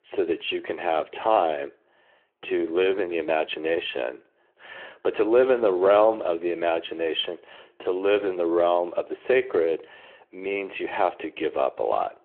so that you can have time to live in the imagination? But to live in the realm of the imagination to live in the realm of the sacred means you have to give up a lot